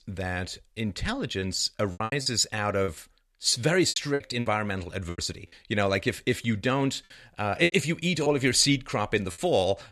that intelligence arises out of very strict environmental adversity. You know, like if, if you don't uh, – if you eat all of your seed crop in the fall,